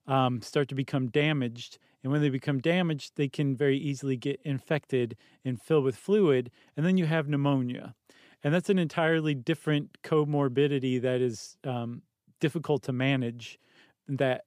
um, start to become damaged. And when they become damaged, they can very easily get infected and filled with fluid. And then you have pneumonia. And that's an entirely different comorbidity that is um, difficult to manage that,